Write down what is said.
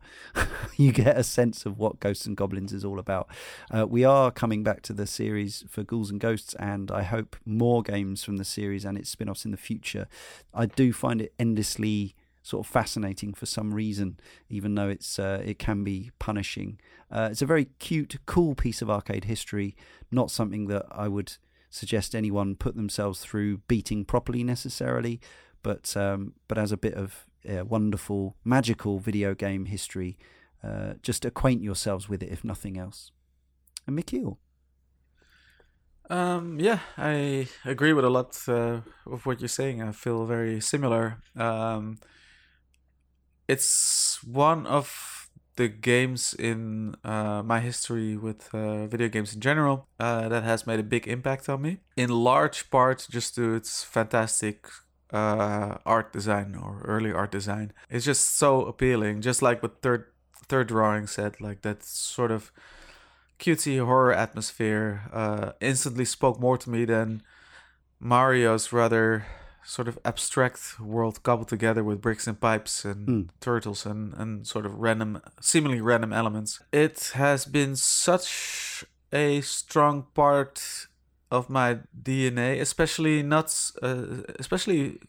you get a sense of what Ghosts and Goblins is all about. Uh, we are coming back to the series for Ghouls and Ghosts, and I hope more games from the series and its spin offs in the future. I do find it endlessly. Sort of fascinating for some reason, even though it's uh, it can be punishing. Uh, it's a very cute, cool piece of arcade history. Not something that I would suggest anyone put themselves through beating properly necessarily, but um, but as a bit of yeah, wonderful, magical video game history, uh, just acquaint yourselves with it if nothing else. And Mikhail. um yeah, I agree with a lot uh, of what you're saying. I feel very similar. Um, it's one of the games in uh, my history with uh, video games in general uh, that has made a big impact on me. In large part, just to its fantastic uh, art design or early art design. It's just so appealing. Just like what third third drawing said, like that sort of cutesy horror atmosphere uh, instantly spoke more to me than Mario's rather sort of abstract world cobbled together with bricks and pipes and mm. turtles and and sort of random seemingly random elements it has been such a strong part of my dna especially not, uh, especially